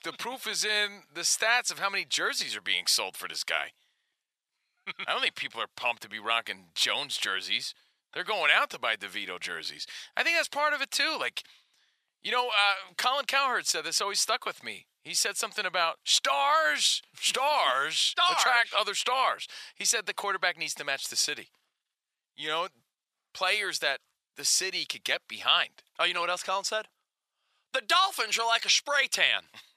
The proof is in the stats of how many jerseys are being sold for this guy. I don't think people are pumped to be rocking Jones jerseys. They're going out to buy Devito jerseys. I think that's part of it too. Like, you know, uh, Colin Cowherd said this always stuck with me. He said something about stars, stars stars attract other stars. He said the quarterback needs to match the city. You know, players that. The city could get behind. Oh, you know what else Colin said? The Dolphins are like a spray tan.